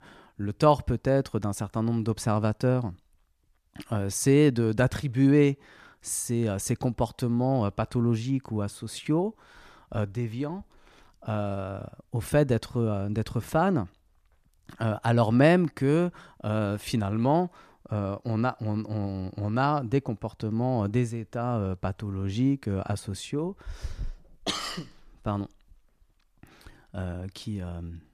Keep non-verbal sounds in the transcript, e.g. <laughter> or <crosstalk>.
le tort peut-être d'un certain nombre d'observateurs, euh, c'est de, d'attribuer ces, euh, ces comportements pathologiques ou asociaux, euh, déviants, euh, au fait d'être, euh, d'être fan, euh, alors même que euh, finalement euh, on, a, on, on, on a des comportements, euh, des états euh, pathologiques, euh, asociaux, <coughs> pardon, euh, qui,